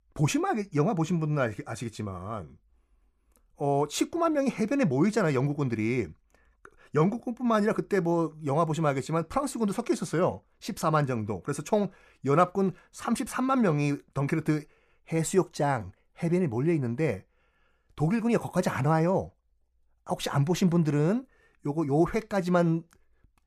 보시면, 영화 보신 분은 아시겠지만, 어, 19만 명이 해변에 모이잖아요, 영국군들이. 영국군뿐만 아니라 그때 뭐 영화 보시면 알겠지만 프랑스군도 섞여 있었어요. 14만 정도. 그래서 총 연합군 33만 명이 덩케르트 해수욕장 해변에 몰려 있는데 독일군이 기까지안 와요. 혹시 안 보신 분들은 요거 요 회까지만